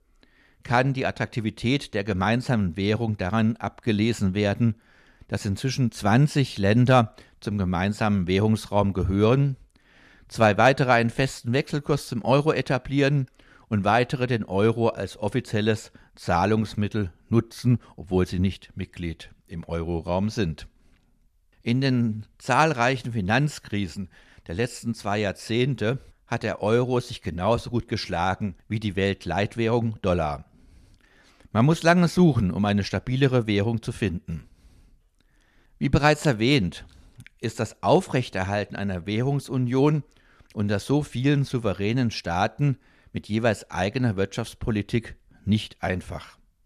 kann die Attraktivität der gemeinsamen Währung daran abgelesen werden, dass inzwischen 20 Länder zum gemeinsamen Währungsraum gehören, zwei weitere einen festen Wechselkurs zum Euro etablieren und weitere den Euro als offizielles Zahlungsmittel nutzen, obwohl sie nicht Mitglied im Euroraum sind. In den zahlreichen Finanzkrisen der letzten zwei Jahrzehnte hat der Euro sich genauso gut geschlagen wie die Weltleitwährung Dollar. Man muss lange suchen, um eine stabilere Währung zu finden. Wie bereits erwähnt, ist das Aufrechterhalten einer Währungsunion unter so vielen souveränen Staaten mit jeweils eigener Wirtschaftspolitik nicht einfach.